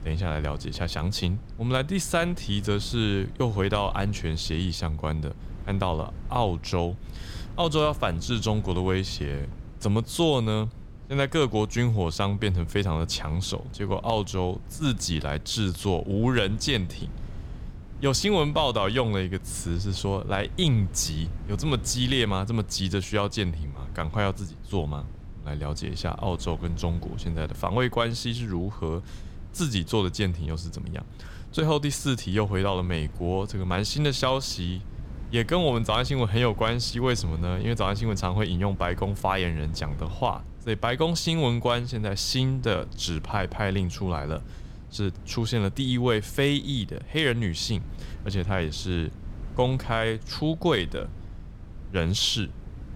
等一下来了解一下详情。我们来第三题，则是又回到安全协议相关的，看到了澳洲，澳洲要反制中国的威胁，怎么做呢？现在各国军火商变成非常的抢手，结果澳洲自己来制作无人舰艇，有新闻报道用了一个词是说来应急，有这么激烈吗？这么急着需要舰艇吗？赶快要自己做吗？我们来了解一下澳洲跟中国现在的防卫关系是如何，自己做的舰艇又是怎么样？最后第四题又回到了美国，这个蛮新的消息。也跟我们早安新闻很有关系，为什么呢？因为早安新闻常会引用白宫发言人讲的话，所以白宫新闻官现在新的指派派令出来了，是出现了第一位非裔的黑人女性，而且她也是公开出柜的人士